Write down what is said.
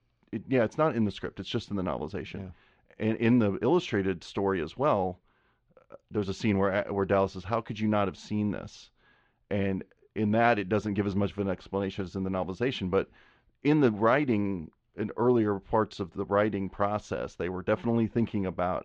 I it, yeah, it's not in the script, it's just in the novelization. Yeah. And in the illustrated story as well, there's a scene where where Dallas says how could you not have seen this and in that it doesn't give as much of an explanation as in the novelization but in the writing in earlier parts of the writing process they were definitely thinking about